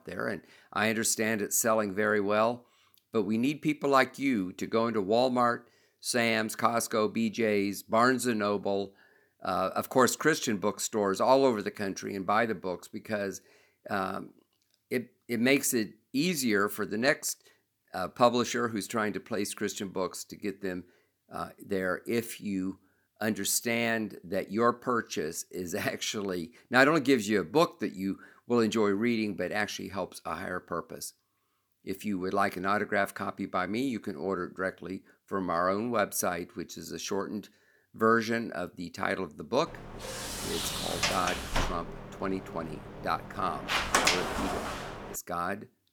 there and i understand it's selling very well but we need people like you to go into walmart sam's costco bjs barnes and noble uh, of course christian bookstores all over the country and buy the books because um, it, it makes it easier for the next uh, publisher who's trying to place christian books to get them uh, there if you Understand that your purchase is actually not only gives you a book that you will enjoy reading, but actually helps a higher purpose. If you would like an autographed copy by me, you can order it directly from our own website, which is a shortened version of the title of the book. It's called GodTrump2020.com. I'll repeat it. It's